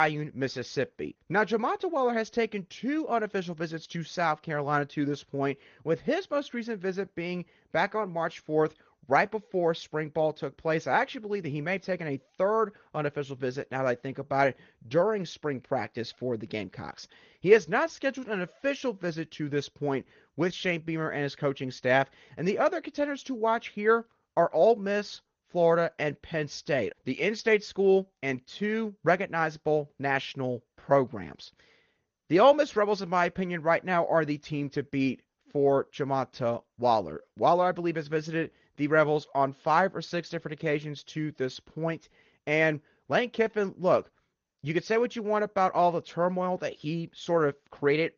mississippi now jamata waller has taken two unofficial visits to south carolina to this point with his most recent visit being back on march 4th Right before spring ball took place, I actually believe that he may have taken a third unofficial visit now that I think about it during spring practice for the Gamecocks. He has not scheduled an official visit to this point with Shane Beamer and his coaching staff. And the other contenders to watch here are All Miss Florida and Penn State, the in state school, and two recognizable national programs. The All Miss Rebels, in my opinion, right now are the team to beat for Jamata Waller. Waller, I believe, has visited. The rebels on five or six different occasions to this point, and Lane Kiffin, look, you could say what you want about all the turmoil that he sort of created